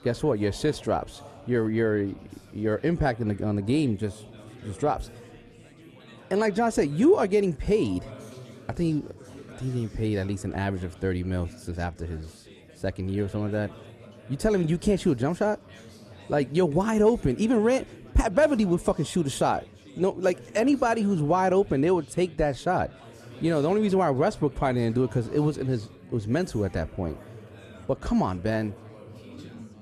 Guess what? Your assist drops. Your your your impact in the on the game just just drops. And like John said, you are getting paid. I think I think he's getting paid at least an average of thirty mil since after his second year or something like that. You telling me you can't shoot a jump shot? Like you're wide open. Even Rand, Pat Beverly would fucking shoot a shot. No, like anybody who's wide open, they would take that shot. You know the only reason why Westbrook probably didn't do it because it was in his it was mental at that point. But come on, Ben.